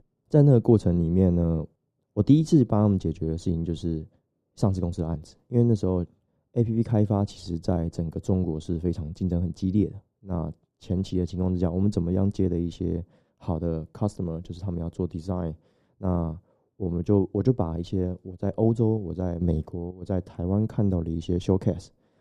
。在那个过程里面呢。我第一次帮他们解决的事情就是上市公司的案子，因为那时候 A P P 开发其实在整个中国是非常竞争很激烈的。那前期的情况之下，我们怎么样接的一些好的 customer，就是他们要做 design，那我们就我就把一些我在欧洲、我在美国、我在台湾看到的一些 showcase